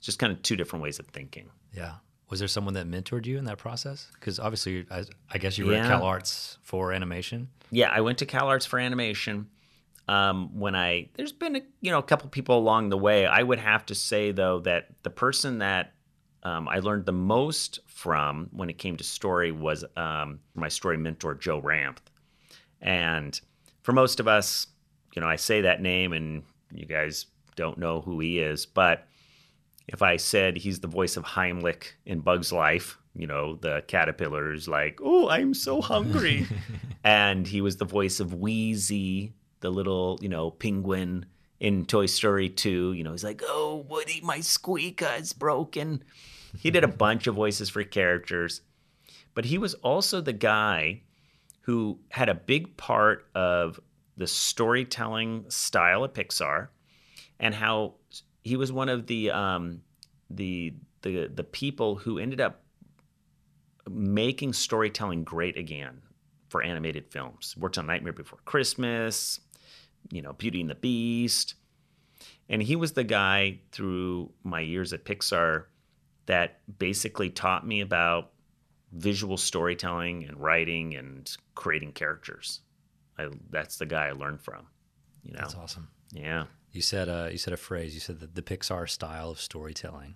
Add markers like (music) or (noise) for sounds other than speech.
just kind of two different ways of thinking. Yeah was there someone that mentored you in that process because obviously i guess you were yeah. to CalArts for animation yeah i went to CalArts for animation um, when i there's been a you know a couple people along the way i would have to say though that the person that um, i learned the most from when it came to story was um, my story mentor joe Ramth. and for most of us you know i say that name and you guys don't know who he is but if I said he's the voice of Heimlich in Bugs Life, you know, the caterpillar's like, oh, I'm so hungry. (laughs) and he was the voice of Wheezy, the little, you know, penguin in Toy Story 2. You know, he's like, oh, Woody, my squeaker is broken. He did a bunch of voices for characters, but he was also the guy who had a big part of the storytelling style at Pixar and how. He was one of the um, the the the people who ended up making storytelling great again for animated films. Worked on Nightmare Before Christmas, you know, Beauty and the Beast, and he was the guy through my years at Pixar that basically taught me about visual storytelling and writing and creating characters. I, that's the guy I learned from. You know, that's awesome. Yeah. You said uh, you said a phrase. You said the, the Pixar style of storytelling.